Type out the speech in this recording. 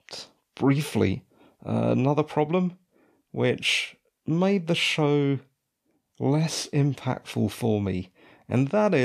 briefly another problem which made the show less impactful for me. And that